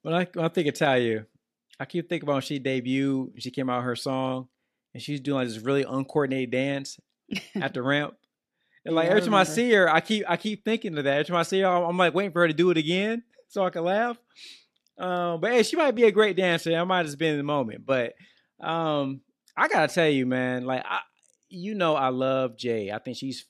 well, I, I think I tell you, I keep thinking about when she debuted, she came out her song and she's doing like this really uncoordinated dance at the ramp. And, Like yeah, every time remember. I see her, I keep I keep thinking of that. Every time I see her, I'm, I'm like waiting for her to do it again so I can laugh. Um, but hey, she might be a great dancer. I might have just be in the moment. But um, I gotta tell you, man. Like I, you know, I love Jay. I think she's